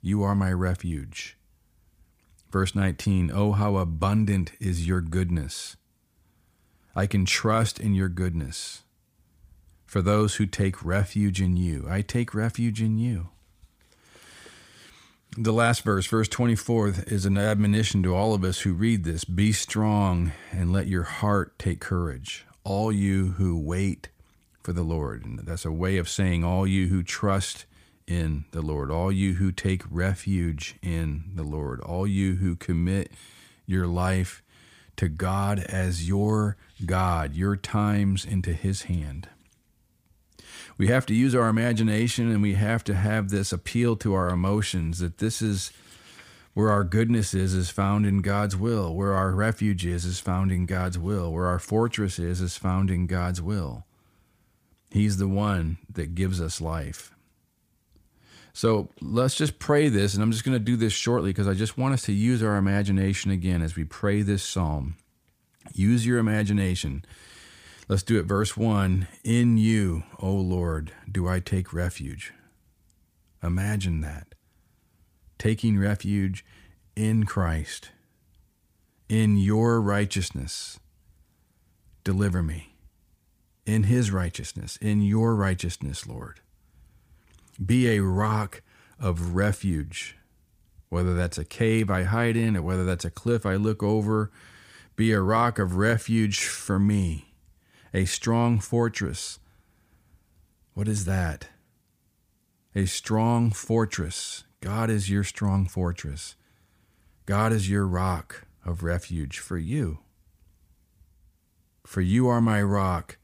You are my refuge. Verse 19 Oh, how abundant is your goodness! I can trust in your goodness for those who take refuge in you. I take refuge in you. The last verse, verse 24, is an admonition to all of us who read this Be strong and let your heart take courage. All you who wait for the Lord. And that's a way of saying all you who trust in the Lord, all you who take refuge in the Lord, all you who commit your life to God as your God, your times into his hand. We have to use our imagination and we have to have this appeal to our emotions that this is where our goodness is, is found in God's will. Where our refuge is, is found in God's will. Where our fortress is, is found in God's will. He's the one that gives us life. So let's just pray this, and I'm just going to do this shortly because I just want us to use our imagination again as we pray this psalm. Use your imagination. Let's do it. Verse one. In you, O Lord, do I take refuge? Imagine that. Taking refuge in Christ, in your righteousness, deliver me. In his righteousness, in your righteousness, Lord. Be a rock of refuge. Whether that's a cave I hide in, or whether that's a cliff I look over, be a rock of refuge for me. A strong fortress. What is that? A strong fortress. God is your strong fortress. God is your rock of refuge for you. For you are my rock